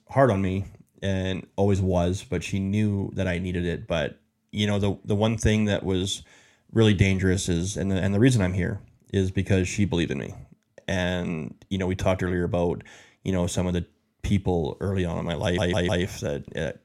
hard on me and always was, but she knew that I needed it. but you know the, the one thing that was really dangerous is and the, and the reason I'm here is because she believed in me. And you know we talked earlier about you know some of the people early on in my life that uh,